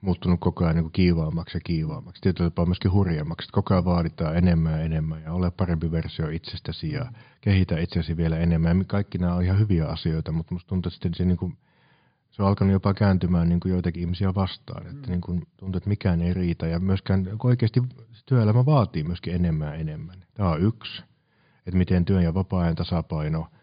muuttunut koko ajan niin kiivaammaksi ja kiivaammaksi. Tietyllä tapaa myöskin hurjemmaksi. Koko ajan vaaditaan enemmän ja enemmän ja ole parempi versio itsestäsi ja kehitä itseäsi vielä enemmän. Ja kaikki nämä on ihan hyviä asioita, mutta musta tuntuu, että se, niin kuin, se on alkanut jopa kääntymään niin kuin joitakin ihmisiä vastaan. Mm. Että, niin kuin, tuntuu, että mikään ei riitä. Ja myöskään oikeasti työelämä vaatii myöskin enemmän ja enemmän. Tämä on yksi. Että miten työn ja vapaa-ajan tasapaino